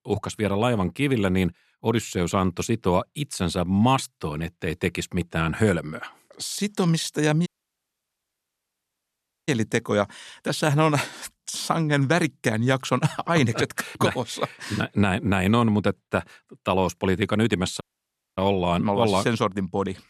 uhkas viedä laivan kiville, niin Odysseus antoi sitoa itsensä mastoon, ettei tekisi mitään hölmöä. Sitomista ja mielitekoja. Tässähän on sangen värikkään jakson ainekset kokoossa. Nä, nä, näin, näin, on, mutta että talouspolitiikan ytimessä ollaan. ollaan, ollaan... Sen